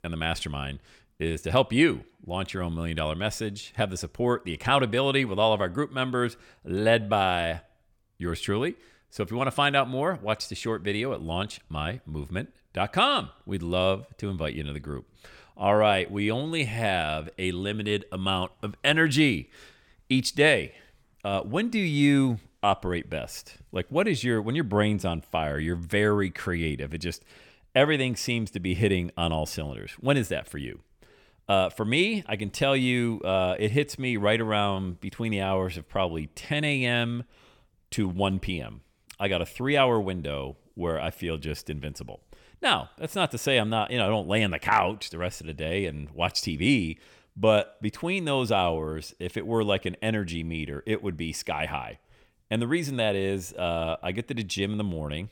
and the mastermind is to help you launch your own million dollar message, have the support, the accountability with all of our group members, led by yours truly so if you want to find out more, watch the short video at launchmymovement.com. we'd love to invite you into the group. all right, we only have a limited amount of energy each day. Uh, when do you operate best? like what is your when your brain's on fire, you're very creative. it just everything seems to be hitting on all cylinders. when is that for you? Uh, for me, i can tell you uh, it hits me right around between the hours of probably 10 a.m. to 1 p.m. I got a three-hour window where I feel just invincible. Now, that's not to say I'm not—you know—I don't lay on the couch the rest of the day and watch TV. But between those hours, if it were like an energy meter, it would be sky high. And the reason that is, uh, I get to the gym in the morning,